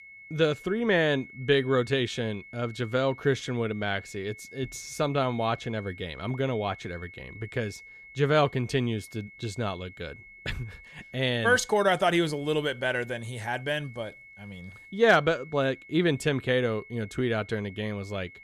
The three man big rotation of Javell Christianwood, and Maxie, it's it's sometime watching every game. I'm gonna watch it every game because JaVel continues to just not look good. and first quarter I thought he was a little bit better than he had been, but I mean Yeah, but like even Tim Cato, you know, tweet out during the game was like